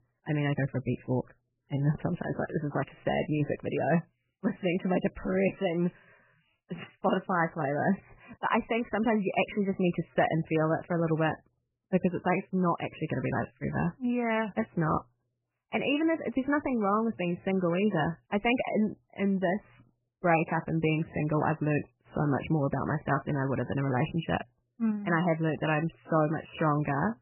i mean i go for a beach walk and sometimes like this is like a sad music video listening to my depressing spotify playlist but i think sometimes you actually just need to sit and feel it for a little bit because it's like it's not actually going to be like that forever yeah it's not and even if there's nothing wrong with being single either, I think in, in this breakup and being single, I've learned so much more about myself than I would have in a relationship. Mm-hmm. And I have learned that I'm so much stronger